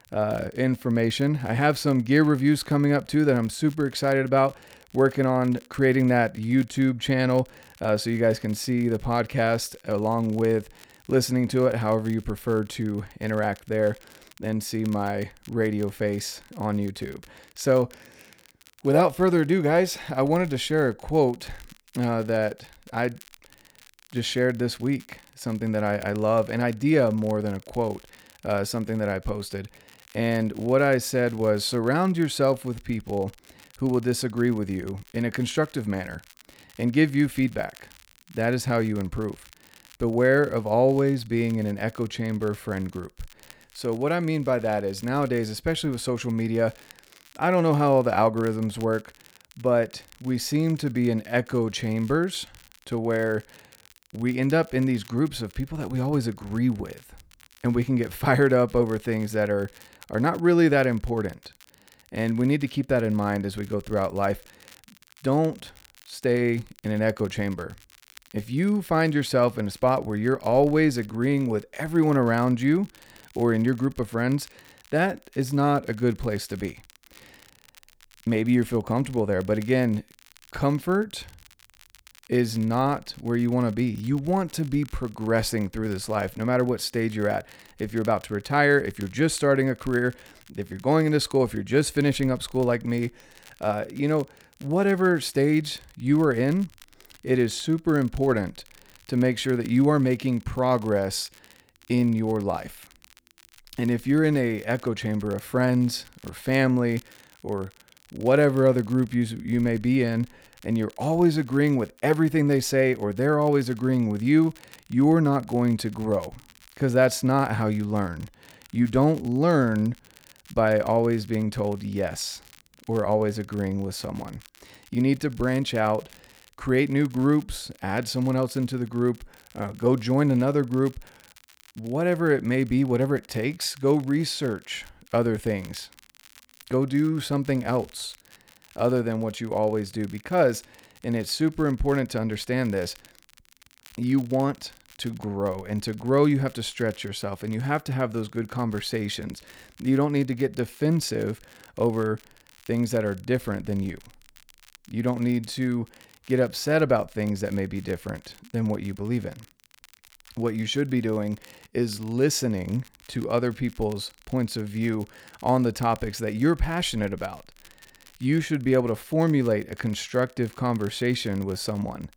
information. I have some gear reviews coming up too that I'm super excited about. Working on creating that YouTube channel uh, so you guys can see the podcast along with listening to it, however you prefer to interact there then see my radio face on YouTube. So without further ado, guys, I wanted to share a quote uh, that I just shared this week, something that I, I love, an idea more than a quote, uh, something that I posted. And what I said was surround yourself with people who will disagree with you in a constructive manner and give you feedback. That is how you improve. Beware of always being in an echo chamber friend group. So, what I mean by that is nowadays, especially with social media, I don't know how all the algorithms work, but we seem to be in echo chambers to where we end up in these groups of people that we always agree with. and we can get fired up over things that are are not really that important. And we need to keep that in mind as we go throughout life. Don't stay in an echo chamber. If you find yourself in a spot where you're always agreeing with everyone around you, or in your group of friends, that is not a good place to be. maybe you feel comfortable there, but again, comfort is not where you want to be. you want to be progressing through this life, no matter what stage you're at, if you're about to retire, if you're just starting a career, if you're going into school, if you're just finishing up school like me, uh, you know, whatever stage you are in, it is super important to make sure that you are making progress in your life and if you're in a echo chamber of friends or family or whatever other group you, you may be in and you're always agreeing with everything they say or they're always agreeing with you you're not going to grow because that's not how you learn you don't learn by always being told yes or always agreeing with someone you need to branch out create new groups add someone else into the group uh, go join another group Whatever it may be, whatever it takes, go research other things. Go do something else other than what you always do because, and it's super important to understand this, you want to grow. And to grow, you have to stretch yourself and you have to have those good conversations. You don't need to get defensive over things that are different than you, you don't need to get upset about things that may be different than what you believe in what you should be doing is listening to other people's points of view on the topics that you're passionate about. You should be able to formulate a constructive conversation with someone